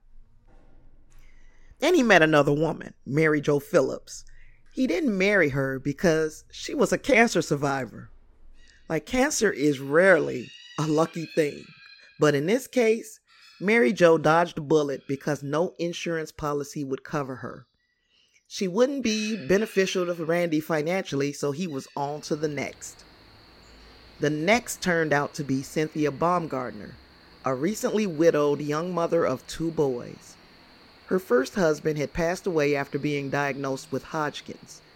he met another woman, Mary Jo Phillips. He didn't marry her because she was a cancer survivor. Like cancer is rarely a lucky thing. But in this case, Mary Jo dodged a bullet because no insurance policy would cover her. She wouldn't be beneficial to Randy financially, so he was on to the next. The next turned out to be Cynthia Baumgartner, a recently widowed young mother of two boys. Her first husband had passed away after being diagnosed with Hodgkin's.